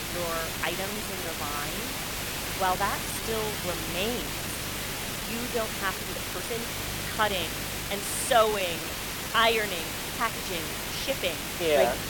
your items and your line while that still remains you don't have to be the person cutting and sewing ironing, packaging, shipping yeah because